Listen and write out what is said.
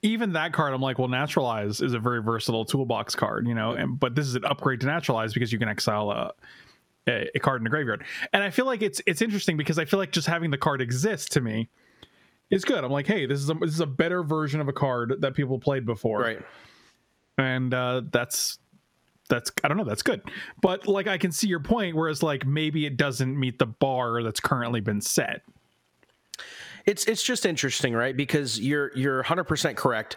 even that card, I'm like, well, naturalize is a very versatile toolbox card, you know. And but this is an upgrade to naturalize because you can exile a a, a card in the graveyard. And I feel like it's it's interesting because I feel like just having the card exist to me is good. I'm like, hey, this is a, this is a better version of a card that people played before, right? And uh, that's that's I don't know, that's good. But like, I can see your point. Whereas like maybe it doesn't meet the bar that's currently been set. It's, it's just interesting, right? Because you're you're 100% correct